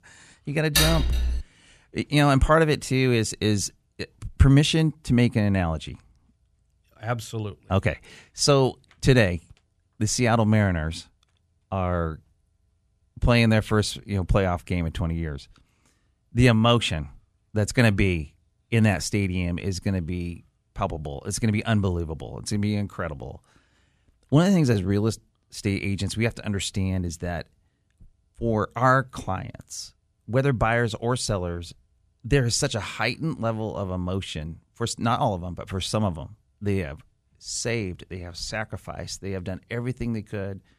You gotta jump. You know, and part of it too is is it, permission to make an analogy. Absolutely. Okay. So today the Seattle Mariners are playing their first you know playoff game in twenty years. The emotion that's gonna be in that stadium is going to be palpable. It's gonna be unbelievable. It's gonna be incredible. One of the things that's realist state agents we have to understand is that for our clients whether buyers or sellers there is such a heightened level of emotion for not all of them but for some of them they have saved they have sacrificed they have done everything they could